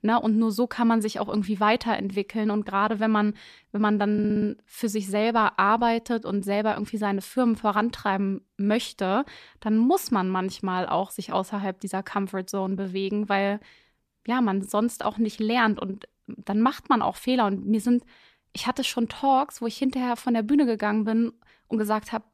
ne? und nur so kann man sich auch irgendwie weiterentwickeln und gerade wenn man wenn man dann für sich selber arbeitet und selber irgendwie seine Firmen vorantreiben möchte, dann muss man manchmal auch sich außerhalb dieser Comfort bewegen, weil ja man sonst auch nicht lernt und dann macht man auch Fehler und mir sind ich hatte schon talks, wo ich hinterher von der Bühne gegangen bin und gesagt habe,